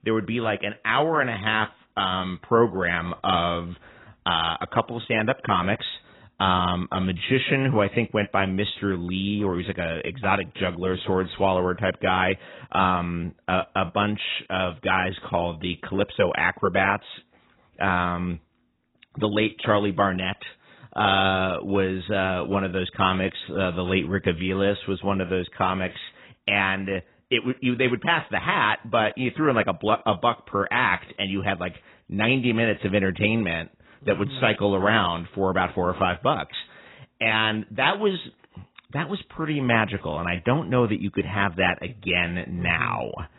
there would be like an hour and a half um, program of uh, a couple of stand up comics, um, a magician who I think went by Mr. Lee, or he's like an exotic juggler, sword swallower type guy, um, a, a bunch of guys called the Calypso Acrobats um the late charlie barnett uh was uh, one of those comics uh, the late rick avelis was one of those comics and it would you they would pass the hat but you threw in like a bl- a buck per act and you had like 90 minutes of entertainment that mm-hmm. would cycle around for about 4 or 5 bucks and that was that was pretty magical and i don't know that you could have that again mm-hmm. now